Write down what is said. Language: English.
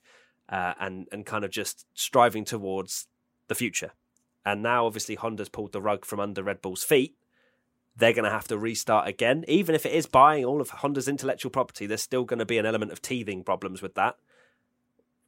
and and kind of just striving towards the future and now, obviously, Honda's pulled the rug from under Red Bull's feet. They're going to have to restart again, even if it is buying all of Honda's intellectual property. There's still going to be an element of teething problems with that.